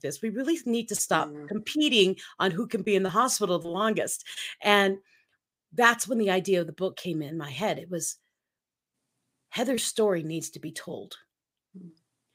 this? We really need to stop competing on who can be in the hospital the longest. And that's when the idea of the book came in my head. It was Heather's story needs to be told